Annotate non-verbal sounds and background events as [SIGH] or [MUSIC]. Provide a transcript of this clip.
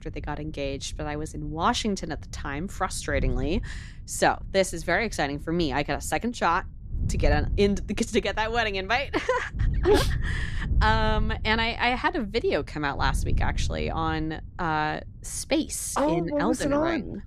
they got engaged, but i was in washington at the time, frustratingly. so this is very exciting for me. i got a second shot to get an in to get that wedding invite [LAUGHS] um and i i had a video come out last week actually on uh space oh, in elden it ring on?